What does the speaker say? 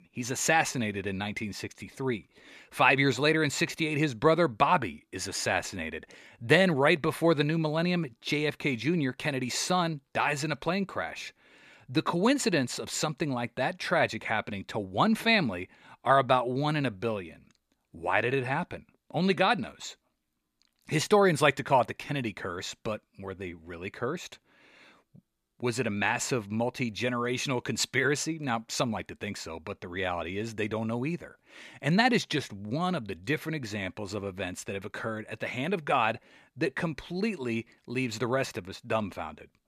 He's assassinated in 1963. Five years later, in 68, his brother Bobby is assassinated. Then, right before the new millennium, JFK Jr., Kennedy's son, dies in a plane crash. The coincidence of something like that tragic happening to one family are about one in a billion. Why did it happen? Only God knows. Historians like to call it the Kennedy curse, but were they really cursed? Was it a massive multi generational conspiracy? Now, some like to think so, but the reality is they don't know either. And that is just one of the different examples of events that have occurred at the hand of God that completely leaves the rest of us dumbfounded.